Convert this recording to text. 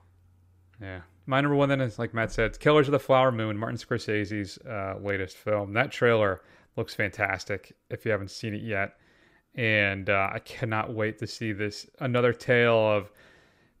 Yeah, my number one then is like Matt said, Killers of the Flower Moon, Martin Scorsese's uh, latest film. That trailer looks fantastic. If you haven't seen it yet. And uh, I cannot wait to see this another tale of